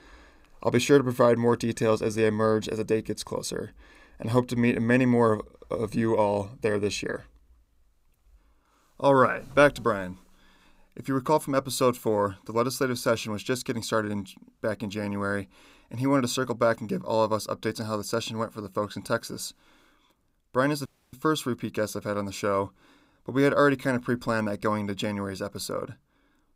be sure to provide more details as they emerge as the date gets closer and I hope to meet many more of, of you all there this year all right back to brian if you recall from episode 4 the legislative session was just getting started in, back in january and he wanted to circle back and give all of us updates on how the session went for the folks in texas brian is the first repeat guest i've had on the show but we had already kind of pre-planned that going into January's episode.